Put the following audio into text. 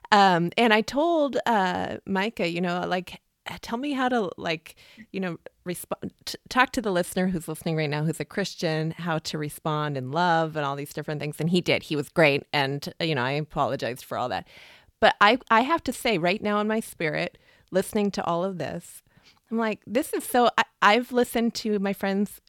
and I told uh, Micah, you know, like, tell me how to, like, you know, respond, t- talk to the listener who's listening right now, who's a Christian, how to respond in love and all these different things. And he did. He was great. And, you know, I apologized for all that. But I, I have to say, right now in my spirit, listening to all of this, I'm like, this is so. I, I've listened to my friends